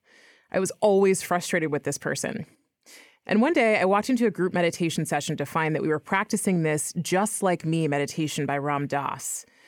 i was always frustrated with this person and one day i walked into a group meditation session to find that we were practicing this just like me meditation by ram dass